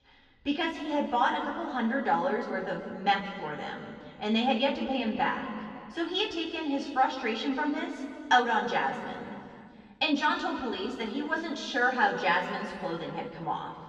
because he had bought a couple hundred dollars worth of meth for them and they had yet to pay him back. So he had taken his frustration from this. Out on Jasmine. And John told police that he wasn't sure how Jasmine's clothing had come off,